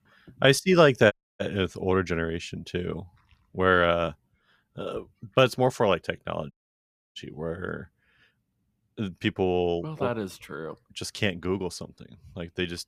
i see like that with older generation too where uh, uh but it's more for like technology where people well, that are, is true just can't google something like they just